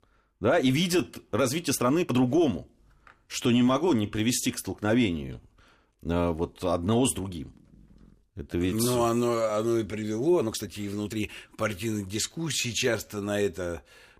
да, и видят развитие страны по-другому, что не могло не привести к столкновению вот, одного с другим. Это ведь... Но оно, оно и привело, оно, кстати, и внутри партийных дискуссий часто на это